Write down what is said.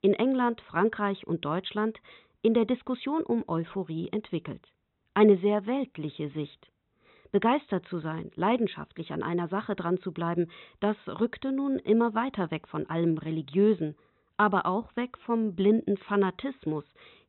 in England, Frankreich und Deutschland in der Diskussion um Euphorie entwickelt. Eine sehr weltliche Sicht. Begeistert zu sein, leidenschaftlich an einer Sache dran zu bleiben, das rückte nun immer weiter weg von allem Religiösen, aber auch weg vom blinden Fanatismus